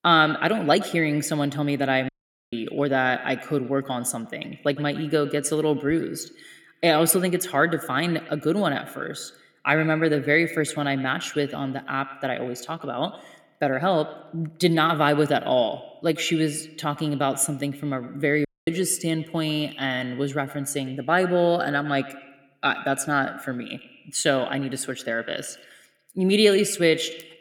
I don't like hearing someone tell me that I'm greedy or that I could work on something. Like my ego gets a little bruised. I also think it's hard to find a good one at first. I remember the very first one I matched with on the app that I always talk about, BetterHelp, did not vibe with at all. Like she was talking about something from a very religious standpoint and was referencing the Bible. And I'm like, uh, that's not for me so i need to switch therapists immediately switched